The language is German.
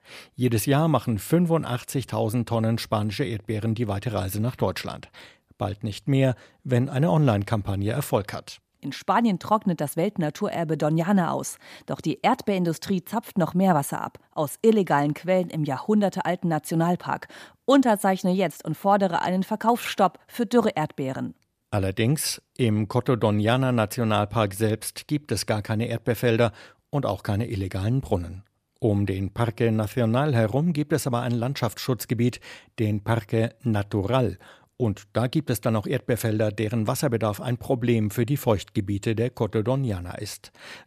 Jedes Jahr machen 85.000 Tonnen spanische Erdbeeren die weite Reise nach Deutschland. Bald nicht mehr, wenn eine Online-Kampagne Erfolg hat. In Spanien trocknet das Weltnaturerbe Doniana aus. Doch die Erdbeerindustrie zapft noch mehr Wasser ab. Aus illegalen Quellen im jahrhundertealten Nationalpark. Unterzeichne jetzt und fordere einen Verkaufsstopp für Dürre-Erdbeeren. Allerdings, im Cotodoniana-Nationalpark selbst gibt es gar keine Erdbeerfelder und auch keine illegalen Brunnen. Um den Parque Nacional herum gibt es aber ein Landschaftsschutzgebiet, den Parque Natural. Und da gibt es dann auch Erdbeerfelder, deren Wasserbedarf ein Problem für die Feuchtgebiete der Cotodoniana ist.